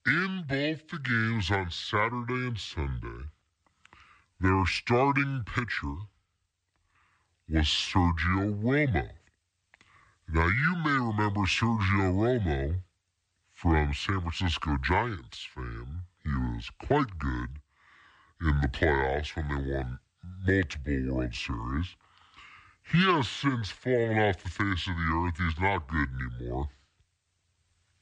in both the games on Saturday and Sunday, their starting pitcher was Sergio Romo. Now you may remember Sergio Romo from San Francisco Giants fame. He was quite good in the playoffs when they won multiple World Series. He has since fallen off the face of the earth. He's not good anymore,